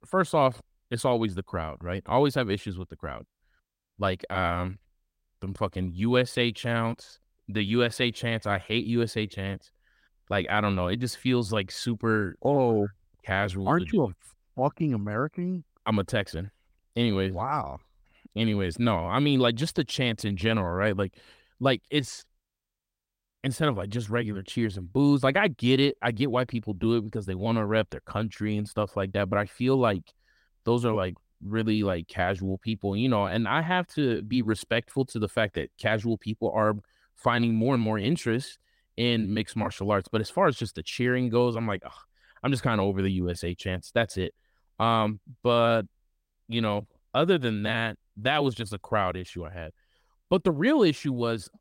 first off it's always the crowd right always have issues with the crowd like um some fucking USA chants, the USA chants. I hate USA chants. Like I don't know, it just feels like super. Oh, casual. Aren't you a fucking American? I'm a Texan. Anyways, wow. Anyways, no, I mean like just the chants in general, right? Like, like it's instead of like just regular cheers and booze. Like I get it, I get why people do it because they want to rep their country and stuff like that. But I feel like those are like really like casual people you know and I have to be respectful to the fact that casual people are finding more and more interest in mixed martial arts but as far as just the cheering goes I'm like Ugh, I'm just kind of over the USA chance that's it um but you know other than that that was just a crowd issue I had but the real issue was